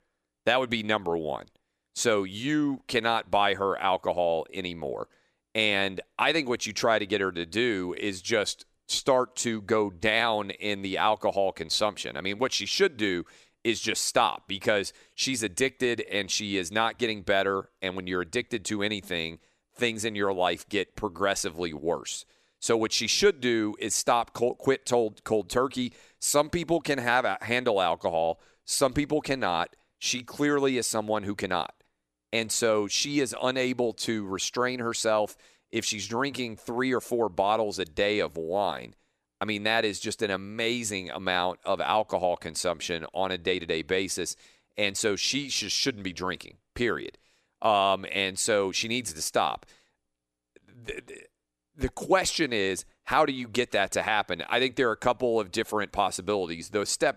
That would be number one. So you cannot buy her alcohol anymore. And I think what you try to get her to do is just start to go down in the alcohol consumption. I mean, what she should do is just stop because she's addicted and she is not getting better. And when you're addicted to anything, things in your life get progressively worse. So what she should do is stop, quit, told cold turkey. Some people can have handle alcohol, some people cannot. She clearly is someone who cannot, and so she is unable to restrain herself if she's drinking three or four bottles a day of wine. I mean, that is just an amazing amount of alcohol consumption on a day-to-day basis, and so she just shouldn't be drinking. Period. Um, and so she needs to stop. Th- th- the question is, how do you get that to happen? I think there are a couple of different possibilities. The step